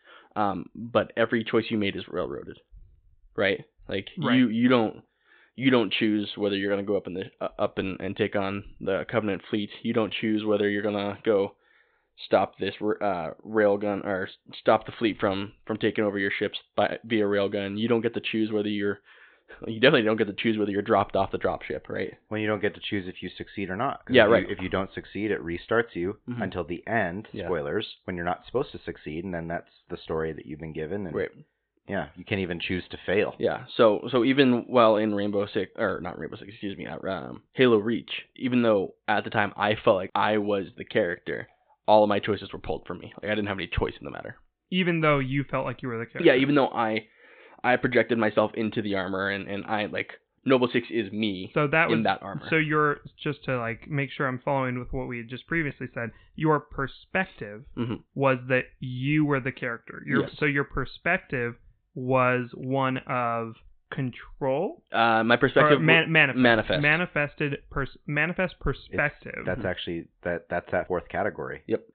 Um but every choice you made is railroaded. Right? Like right. you you don't you don't choose whether you're going to go up in the up and, and take on the Covenant fleet. You don't choose whether you're going to go stop this uh railgun or stop the fleet from from taking over your ships by via railgun. You don't get to choose whether you're you definitely don't get to choose whether you're dropped off the dropship, right? when well, you don't get to choose if you succeed or not. Yeah, if right. You, if you don't succeed, it restarts you mm-hmm. until the end. Spoilers: yeah. when you're not supposed to succeed, and then that's the story that you've been given. And right. yeah, you can't even choose to fail. Yeah, so so even while in Rainbow Six or not Rainbow Six, excuse me, at, um, Halo Reach, even though at the time I felt like I was the character, all of my choices were pulled from me. Like I didn't have any choice in the matter. Even though you felt like you were the character, yeah. Even though I i projected myself into the armor and, and i like noble six is me so that in was that arm so you're just to like make sure i'm following with what we had just previously said your perspective mm-hmm. was that you were the character your, yes. so your perspective was one of control uh, my perspective man, were, manifest. Manifest. manifested per manifest perspective it's, that's actually that that's that fourth category yep